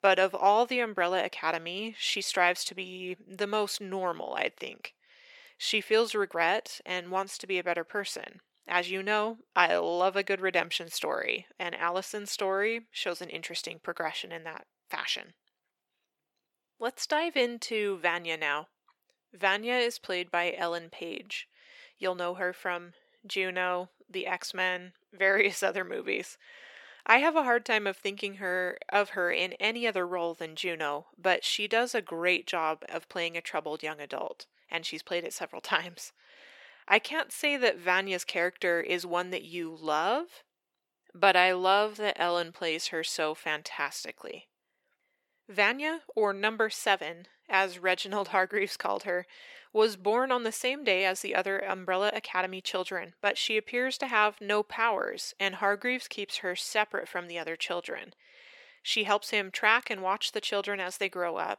But of all the Umbrella Academy, she strives to be the most normal. I think she feels regret and wants to be a better person. As you know, I love a good redemption story, and Allison's story shows an interesting progression in that fashion. Let's dive into Vanya now. Vanya is played by Ellen Page. You'll know her from Juno, the X-Men, various other movies i have a hard time of thinking her of her in any other role than juno, but she does a great job of playing a troubled young adult, and she's played it several times. i can't say that vanya's character is one that you love, but i love that ellen plays her so fantastically. vanya or number seven? As Reginald Hargreaves called her, was born on the same day as the other Umbrella Academy children, but she appears to have no powers, and Hargreaves keeps her separate from the other children. She helps him track and watch the children as they grow